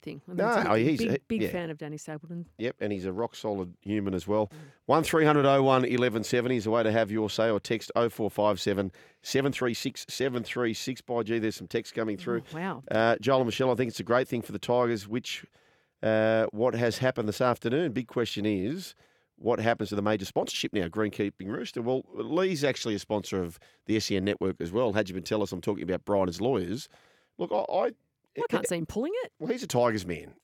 thing. i mean, no, a, oh, he's big, a big yeah. fan of Danny Stapleton. Yep, and he's a rock-solid human as well. one one 1170 is a way to have your say or text 0457-736-736. By gee, there's some text coming through. Oh, wow. Uh, Joel and Michelle, I think it's a great thing for the Tigers, which uh, what has happened this afternoon, big question is... What happens to the major sponsorship now? Greenkeeping Rooster. Well, Lee's actually a sponsor of the SEN network as well. Had you been telling us, I'm talking about Brighton's lawyers. Look, I, I, well, I can't it, see him pulling it. Well, he's a Tigers man,